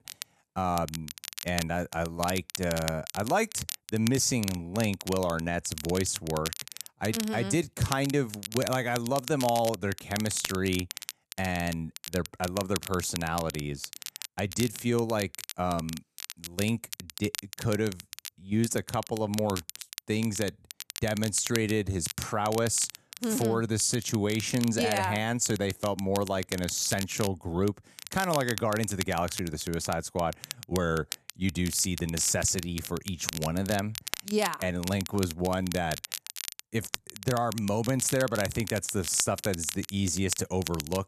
um, and I, I liked. Uh, I liked the missing link. Will Arnett's voice work? I, mm-hmm. I did kind of like. I love them all. Their chemistry and their. I love their personalities. I did feel like um, Link di- could have used a couple of more things that demonstrated his prowess for mm-hmm. the situations yeah. at hand so they felt more like an essential group kind of like a Guardians of the Galaxy to the Suicide Squad where you do see the necessity for each one of them. Yeah. And Link was one that if there are moments there but I think that's the stuff that is the easiest to